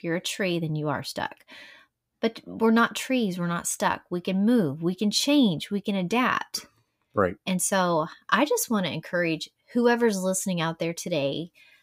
you're a tree then you are stuck but we're not trees we're not stuck we can move we can change we can adapt right and so i just want to encourage whoever's listening out there today